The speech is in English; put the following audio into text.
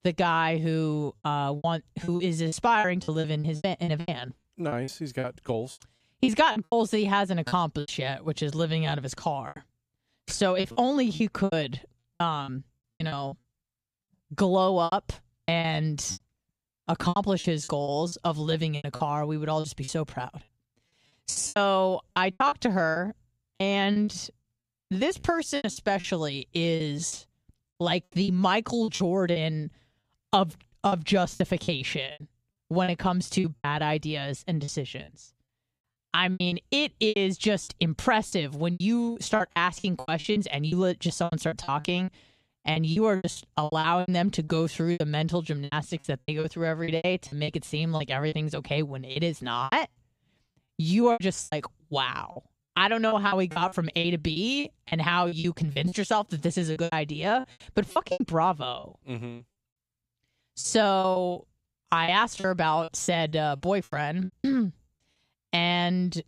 the guy who uh, want who is aspiring to live in his va- in a van. Nice. He's got goals. He's got goals that he hasn't accomplished yet, which is living out of his car. So if only he could, um, you know, glow up. And accomplishes goals of living in a car, we would all just be so proud. So I talked to her, and this person, especially, is like the Michael Jordan of, of justification when it comes to bad ideas and decisions. I mean, it is just impressive when you start asking questions and you let just someone start talking. And you are just allowing them to go through the mental gymnastics that they go through every day to make it seem like everything's okay when it is not. You are just like, wow. I don't know how we got from A to B and how you convinced yourself that this is a good idea, but fucking bravo. Mm-hmm. So I asked her about said uh, boyfriend, and